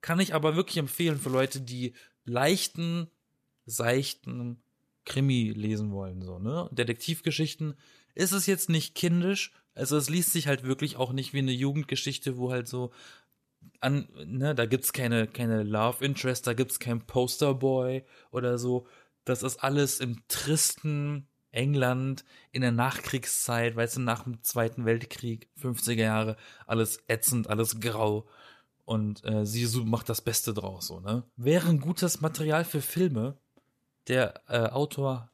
kann ich aber wirklich empfehlen für Leute, die leichten, seichten Krimi lesen wollen, so, ne? Detektivgeschichten ist es jetzt nicht kindisch, also es liest sich halt wirklich auch nicht wie eine Jugendgeschichte, wo halt so an, ne, da gibt's keine, keine Love Interest, da gibt's kein Posterboy oder so. Das ist alles im tristen England in der Nachkriegszeit, weißt du, nach dem zweiten Weltkrieg, 50er Jahre, alles ätzend, alles grau. Und äh, so macht das Beste draus, so, ne? Wäre ein gutes Material für Filme. Der äh, Autor